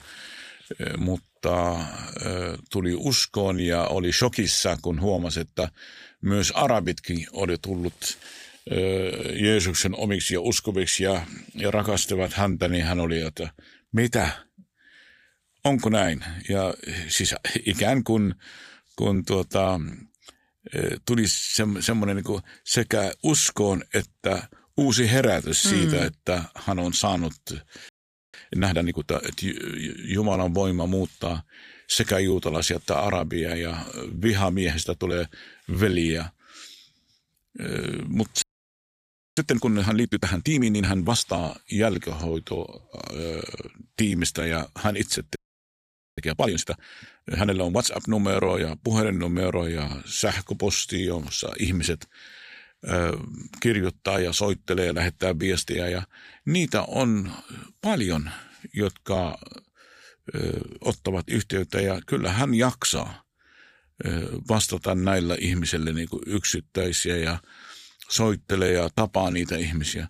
Mutta tuli uskoon ja oli shokissa, kun huomasi, että myös arabitkin oli tullut Jeesuksen omiksi ja uskoviksi ja, ja rakastavat häntä. niin Hän oli, että mitä? Onko näin? Ja siis ikään kuin kun tuota, tuli semmoinen niin kuin sekä uskoon että uusi herätys siitä, mm. että hän on saanut nähdä, niin kuin, että Jumalan voima muuttaa sekä juutalaisia että arabia. Ja vihamiehestä tulee veliä. Mutta sitten kun hän liittyy tähän tiimiin, niin hän vastaa jälkehoitoon tiimistä Ja hän itse tekee paljon sitä. Hänellä on WhatsApp-numero ja puhelinnumero ja sähköposti, jossa ihmiset kirjoittaa ja soittelee ja lähettää viestiä. Ja niitä on paljon, jotka ottavat yhteyttä ja kyllä hän jaksaa vastata näillä ihmisille niin yksittäisiä ja soittelee ja tapaa niitä ihmisiä.